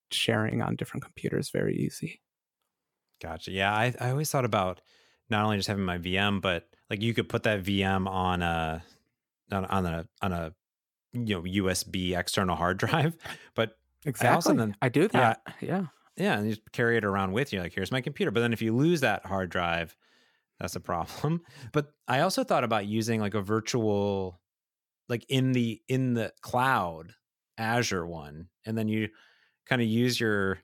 sharing on different computers very easy gotcha yeah I, I always thought about not only just having my vm but like you could put that vm on a on, on a on a you know, USB external hard drive, but exactly. I, also then, I do that, yeah, yeah, yeah. and you just carry it around with you. Like, here's my computer, but then if you lose that hard drive, that's a problem. But I also thought about using like a virtual, like in the in the cloud, Azure one, and then you kind of use your